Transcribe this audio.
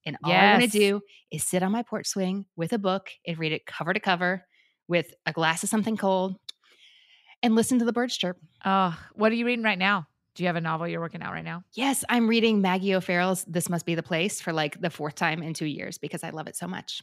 And all yes. I want to do is sit on my porch swing with a book and read it cover to cover with a glass of something cold and listen to the birds chirp. Oh, uh, what are you reading right now? Do you have a novel you're working out right now? Yes, I'm reading Maggie O'Farrell's This Must Be the Place for like the fourth time in two years because I love it so much.